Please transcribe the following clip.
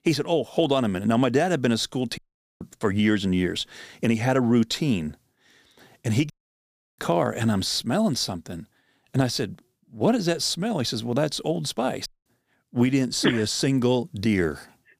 he said oh hold on a minute now my dad had been a school teacher for years and years and he had a routine and he gets car and i'm smelling something and i said what is that smell he says well that's old spice we didn't see a single deer.